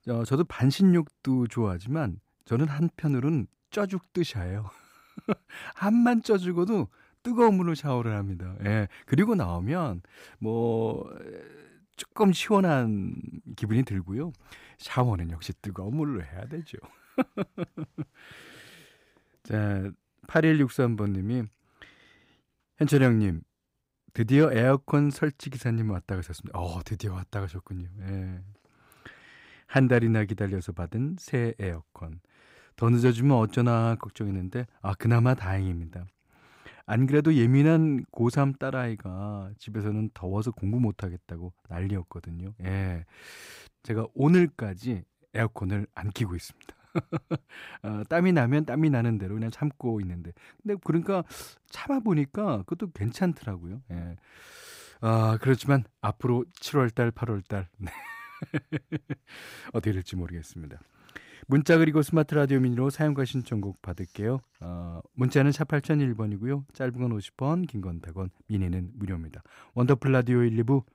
어, 저도 반신욕도 좋아하지만 저는 한편으로는 쪄죽듯이 요 한만 쪄죽어도 뜨거운 물로 샤워를 합니다. 예. 그리고 나오면, 뭐, 조금 시원한 기분이 들고요. 샤워는 역시 뜨거운 물로 해야 되죠. 자, 8163번님이, 현철형님, 드디어 에어컨 설치 기사님 왔다 가셨습니다. 어, 드디어 왔다 가셨군요. 예. 한 달이나 기다려서 받은 새 에어컨. 더 늦어지면 어쩌나 걱정했는데, 아, 그나마 다행입니다. 안 그래도 예민한 고3 딸아이가 집에서는 더워서 공부 못하겠다고 난리였거든요. 예. 제가 오늘까지 에어컨을 안 끼고 있습니다. 아, 땀이 나면 땀이 나는 대로 그냥 참고 있는데. 근데 그러니까 참아보니까 그것도 괜찮더라고요. 예. 아, 그렇지만 앞으로 7월달, 8월달. 네. 어떻게 될지 모르겠습니다. 문자 그리고 스마트 라디오 미니로 사용하 신청곡 받을게요 어, 문자는 4 8001번이고요 짧은 건 50원 긴건 100원 미니는 무료입니다 원더풀 라디오 1, 2부